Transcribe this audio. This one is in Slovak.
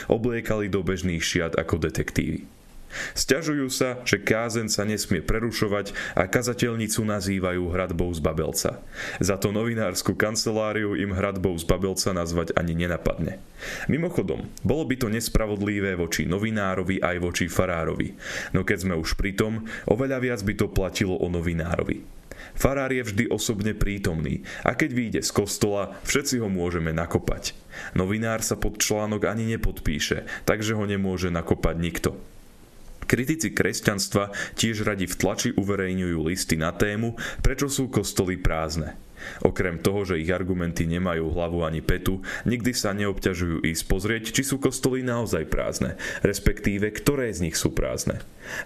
obliekali do bežných šiat ako detektívy. Sťažujú sa, že kázen sa nesmie prerušovať a kazateľnicu nazývajú hradbou z babelca. Za to novinársku kanceláriu im hradbou z babelca nazvať ani nenapadne. Mimochodom, bolo by to nespravodlivé voči novinárovi aj voči farárovi, no keď sme už pri tom, oveľa viac by to platilo o novinárovi. Farár je vždy osobne prítomný a keď vyjde z kostola, všetci ho môžeme nakopať. Novinár sa pod článok ani nepodpíše, takže ho nemôže nakopať nikto. Kritici kresťanstva tiež radi v tlači uverejňujú listy na tému, prečo sú kostoly prázdne. Okrem toho, že ich argumenty nemajú hlavu ani petu, nikdy sa neobťažujú ísť pozrieť, či sú kostoly naozaj prázdne, respektíve ktoré z nich sú prázdne.